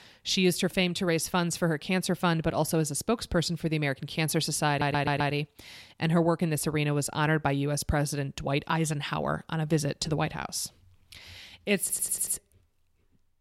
she used her fame to raise funds for her cancer fund but also as a spokesperson for the american cancer society and her work in this arena was honored by u.s president dwight eisenhower on a visit to the white house it's